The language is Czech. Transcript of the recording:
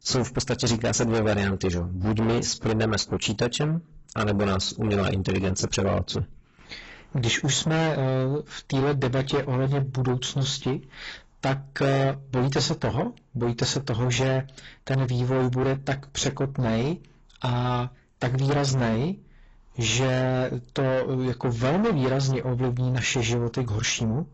jsou v podstatě, říká se, dvě varianty. Že? Buď my splyneme s počítačem, anebo nás umělá inteligence převálcuje. Když už jsme v téhle debatě ohledně budoucnosti, tak bojíte se toho? Bojíte se toho, že ten vývoj bude tak překotný a tak výrazný, že to jako velmi výrazně ovlivní naše životy k horšímu,